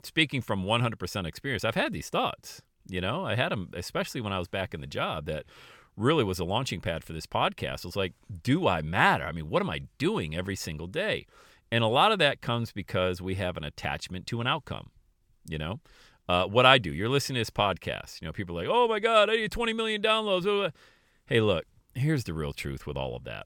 speaking from 100% experience, I've had these thoughts. You know, I had them, especially when I was back in the job, that really was a launching pad for this podcast. It was like, do I matter? I mean, what am I doing every single day? And a lot of that comes because we have an attachment to an outcome. You know, Uh, what I do, you're listening to this podcast, you know, people are like, oh my God, I need 20 million downloads. Hey, look. Here's the real truth with all of that.